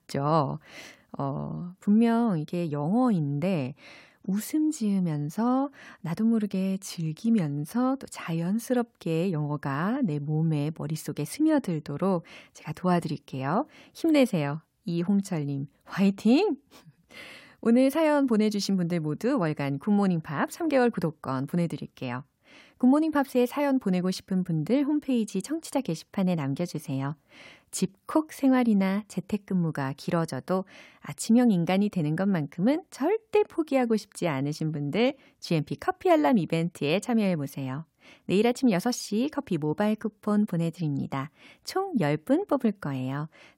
어, 분명 이게 영어인데 웃음 지으면서 나도 모르게 즐기면서 또 자연스럽게 영어가 내 몸에 머릿속에 스며들도록 제가 도와드릴게요. 힘내세요. 이홍철님 화이팅! 오늘 사연 보내주신 분들 모두 월간 굿모닝팝 3개월 구독권 보내드릴게요. 굿모닝팝스에 사연 보내고 싶은 분들 홈페이지 청취자 게시판에 남겨주세요. 집콕 생활이나 재택근무가 길어져도 아침형 인간이 되는 것만큼은 절대 포기하고 싶지 않으신 분들, GMP 커피 알람 이벤트에 참여해보세요. 내일 아침 6시 커피 모바일 쿠폰 보내 드립니다. 총 10분 뽑을 거예요.